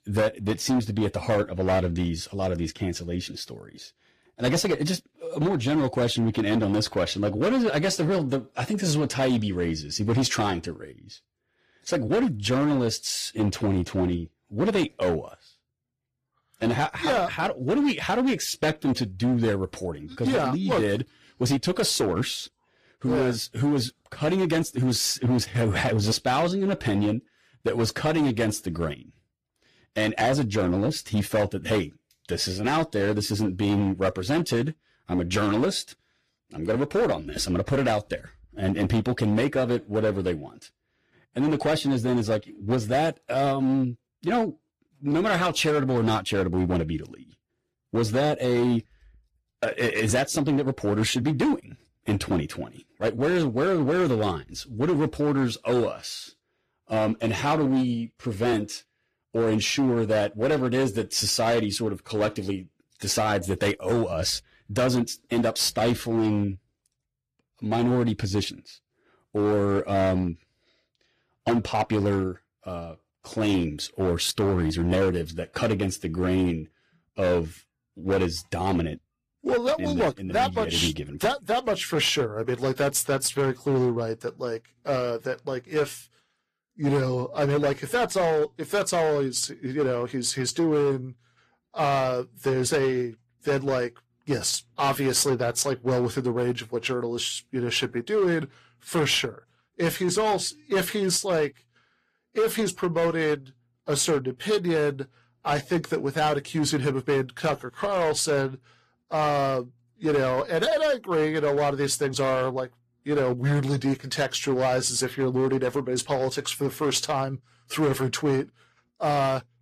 that that seems to be at the heart of a lot of these a lot of these cancellation stories. And I guess I like, just a more general question. We can end on this question. Like, what is it, I guess the real, the, I think this is what Taibi raises, what he's trying to raise. It's like, what if journalists in 2020, what do they owe us? And how, yeah. how, how, what do, we, how do we expect them to do their reporting? Because yeah, what he did was he took a source who yeah. was, who was cutting against, who was, who was, who was espousing an opinion that was cutting against the grain. And as a journalist, he felt that, hey, this isn't out there. This isn't being represented. I'm a journalist. I'm going to report on this. I'm going to put it out there and, and people can make of it whatever they want. And then the question is then is like, was that, um, you know, no matter how charitable or not charitable we want to be to Lee, was that a, a, is that something that reporters should be doing in 2020? Right. Where, is, where, where are the lines? What do reporters owe us? Um, and how do we prevent or ensure that whatever it is that society sort of collectively decides that they owe us doesn't end up stifling minority positions, or um, unpopular uh, claims, or stories, or narratives that cut against the grain of what is dominant. Well, that will look that much. To be given that part. that much for sure. I mean, like that's that's very clearly right. That like uh, that like if. You know, I mean like if that's all if that's all he's you know, he's he's doing, uh there's a then like, yes, obviously that's like well within the range of what journalists, you know, should be doing, for sure. If he's also if he's like if he's promoting a certain opinion, I think that without accusing him of being Tucker Carlson, uh, you know, and and I agree, you know, a lot of these things are like you know, weirdly decontextualized as if you're learning everybody's politics for the first time through every tweet. Uh,